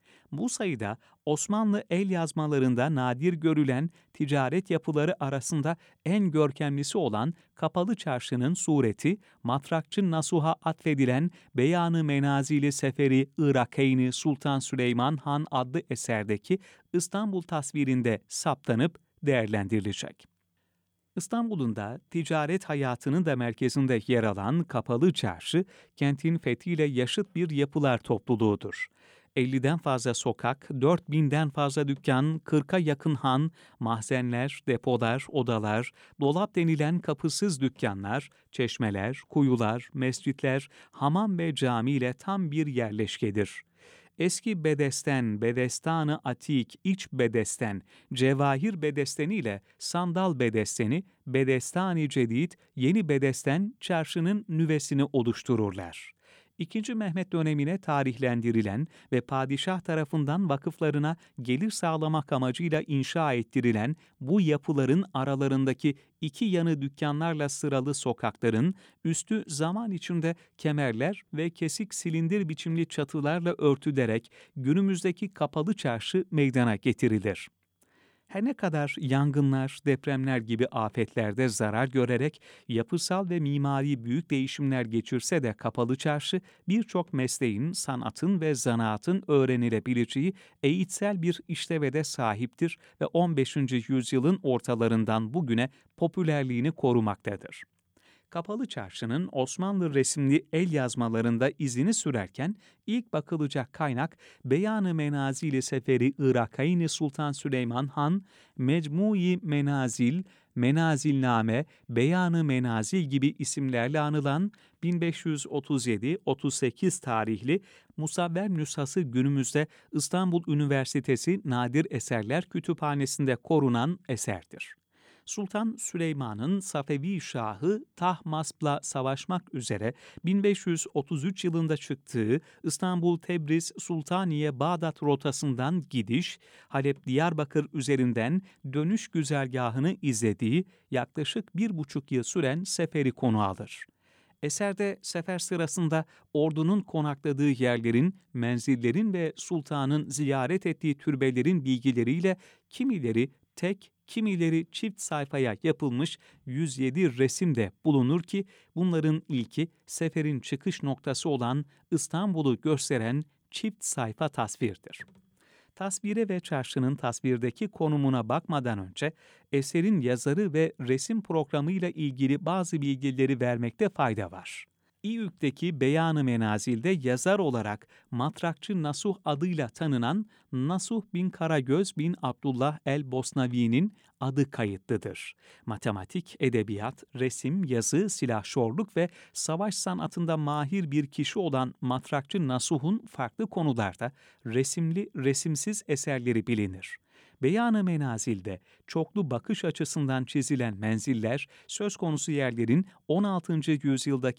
Bu sayıda Osmanlı el yazmalarında nadir görülen ticaret yapıları arasında en görkemlisi olan Kapalı Çarşı'nın sureti Matrakçı Nasuha atfedilen Beyanı Menazili Seferi Irakeyni Sultan Süleyman Han adlı eserdeki İstanbul tasvirinde saptanıp değerlendirilecek. İstanbul'un da ticaret hayatının da merkezinde yer alan Kapalı Çarşı, kentin fethiyle yaşıt bir yapılar topluluğudur. 50'den fazla sokak, 4000'den fazla dükkan, 40'a yakın han, mahzenler, depolar, odalar, dolap denilen kapısız dükkanlar, çeşmeler, kuyular, mescitler, hamam ve cami ile tam bir yerleşkedir. Eski bedesten, bedestanı atik, iç bedesten, cevahir bedesteni ile sandal bedesteni, bedestani cedid, yeni bedesten, çarşının nüvesini oluştururlar.'' 2. Mehmet dönemine tarihlendirilen ve padişah tarafından vakıflarına gelir sağlamak amacıyla inşa ettirilen bu yapıların aralarındaki iki yanı dükkanlarla sıralı sokakların üstü zaman içinde kemerler ve kesik silindir biçimli çatılarla örtülerek günümüzdeki kapalı çarşı meydana getirilir. Her ne kadar yangınlar, depremler gibi afetlerde zarar görerek yapısal ve mimari büyük değişimler geçirse de kapalı çarşı birçok mesleğin, sanatın ve zanaatın öğrenilebileceği eğitsel bir işlevede sahiptir ve 15. yüzyılın ortalarından bugüne popülerliğini korumaktadır. Kapalı Çarşı'nın Osmanlı resimli el yazmalarında izini sürerken ilk bakılacak kaynak Beyanı Menazili Seferi Irakayni Sultan Süleyman Han, Mecmui Menazil, Menazilname, Beyanı Menazil gibi isimlerle anılan 1537-38 tarihli Musabber nüshası günümüzde İstanbul Üniversitesi Nadir Eserler Kütüphanesi'nde korunan eserdir. Sultan Süleyman'ın Safevi Şahı Tahmasp'la savaşmak üzere 1533 yılında çıktığı İstanbul Tebriz Sultaniye Bağdat rotasından gidiş, Halep Diyarbakır üzerinden dönüş güzergahını izlediği yaklaşık bir buçuk yıl süren seferi konu alır. Eserde sefer sırasında ordunun konakladığı yerlerin, menzillerin ve sultanın ziyaret ettiği türbelerin bilgileriyle kimileri Tek kimileri çift sayfaya yapılmış 107 resimde bulunur ki bunların ilki seferin çıkış noktası olan İstanbul'u gösteren çift sayfa tasvirdir. Tasvire ve çarşının tasvirdeki konumuna bakmadan önce eserin yazarı ve resim programıyla ilgili bazı bilgileri vermekte fayda var. İyük'teki beyanı menazilde yazar olarak Matrakçı Nasuh adıyla tanınan Nasuh bin Karagöz bin Abdullah el-Bosnavi'nin adı kayıtlıdır. Matematik, edebiyat, resim, yazı, silah şorluk ve savaş sanatında mahir bir kişi olan Matrakçı Nasuh'un farklı konularda resimli resimsiz eserleri bilinir. Beyanı menazilde çoklu bakış açısından çizilen menziller söz konusu yerlerin 16.